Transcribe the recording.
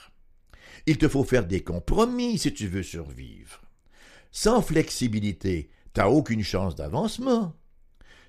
Il te faut faire des compromis si tu veux survivre. Sans flexibilité, t'as aucune chance d'avancement.